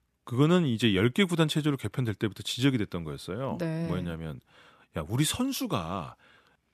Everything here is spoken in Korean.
그거는 이제 열개 구단 체제로 개편될 때부터 지적이 됐던 거였어요. 네. 뭐냐면야 우리 선수가